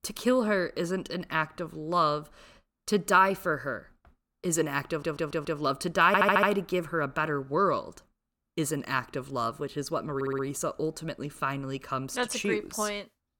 to kill her isn't an act of love to die for her is an act of love to die to give her a better world is an act of love which is what marisa ultimately finally comes that's to choose that's a great point